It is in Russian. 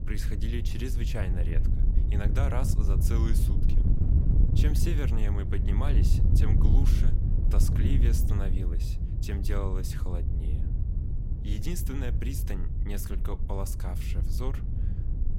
происходили чрезвычайно редко, иногда раз за целые сутки. Чем севернее мы поднимались, тем глуше, тоскливее становилось, тем делалось холоднее. Единственная пристань, несколько полоскавшая взор,